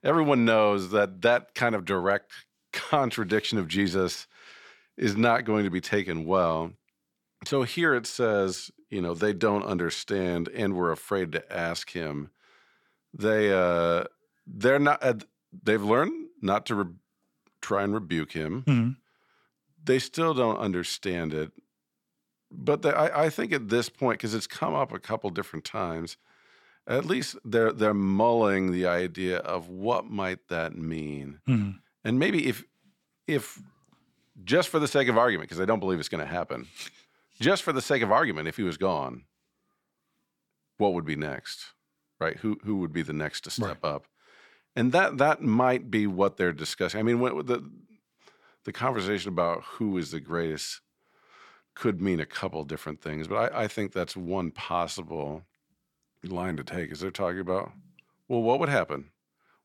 Everyone knows that that kind of direct contradiction of Jesus is not going to be taken well. So here it says, you know, they don't understand and were afraid to ask him. They uh, they're not uh, they've learned not to re- try and rebuke him, mm-hmm. they still don't understand it. But the, I, I think at this point, because it's come up a couple different times, at least they're they're mulling the idea of what might that mean. Mm-hmm. And maybe if if just for the sake of argument, because I don't believe it's going to happen, just for the sake of argument, if he was gone, what would be next? Right? who, who would be the next to step right. up? And that that might be what they're discussing. I mean, when, the the conversation about who is the greatest could mean a couple different things, but I, I think that's one possible line to take is they're talking about, well, what would happen?